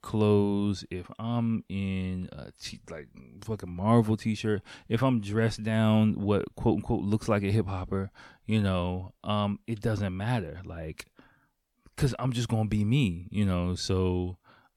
clothes, if I'm in a t- like fucking Marvel T-shirt, if I'm dressed down, what quote unquote looks like a hip hopper, you know, um, it doesn't matter, like. Because I'm just going to be me, you know, so